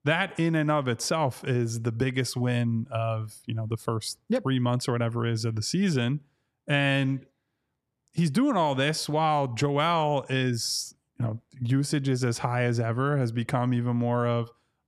That in and of itself is the biggest win of you know the first yep. three months or whatever it is of the season, and he's doing all this while Joel is you know usage is as high as ever has become even more of